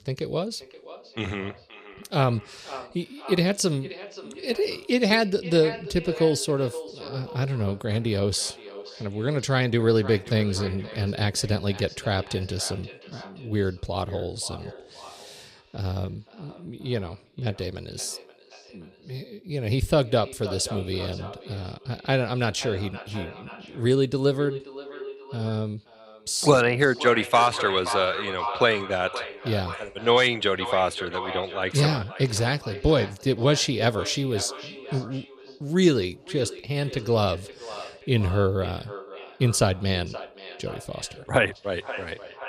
think it was. Hmm. Um. It, it had some. It. It had the typical sort of. Uh, I don't know. Grandiose. Kind of. We're going to try and do really big things, and and accidentally get trapped into some weird plot holes, and. Um. You know, Matt Damon is. You know he thugged up for this movie, and uh I, I'm not sure he he really delivered. Um, so well, and I hear Jodie Foster was, uh you know, playing that yeah kind of annoying Jodie Foster that we don't like. Yeah, someone. exactly. Boy, it, was she ever! She was really just hand to glove in her uh Inside Man, Jodie Foster. Right. Right. Right.